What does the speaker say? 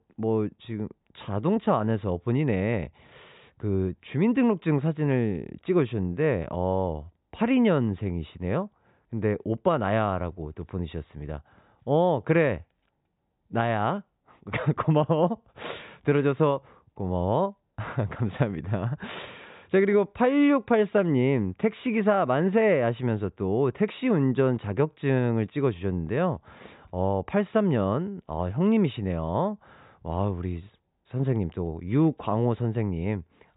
뭐, 지금 자동차 안에서 본인의 그 주민등록증 사진을 찍어주셨는데, 어, 82년생이시네요? 근데 네, 오빠 나야라고 또 보내주셨습니다. 어 그래 나야 고마워 들어줘서 고마워 감사합니다. 자 그리고 8683님 택시 기사 만세 하시면서 또 택시 운전 자격증을 찍어 주셨는데요. 어 83년 어, 형님이시네요. 와 우리 선생님 또 유광호 선생님